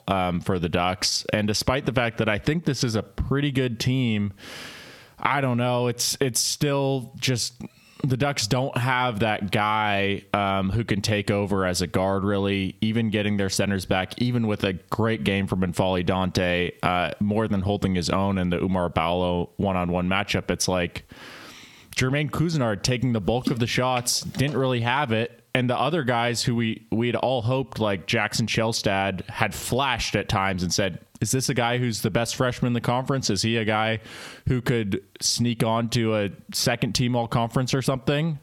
um, for the ducks and despite the fact that i think this is a pretty good team i don't know it's it's still just the ducks don't have that guy um, who can take over as a guard really even getting their centers back even with a great game from benfali dante uh, more than holding his own in the umar balo one-on-one matchup it's like Jermaine Cousinard taking the bulk of the shots didn't really have it. And the other guys who we had all hoped, like Jackson Schelstad, had flashed at times and said, Is this a guy who's the best freshman in the conference? Is he a guy who could sneak on to a second team all conference or something?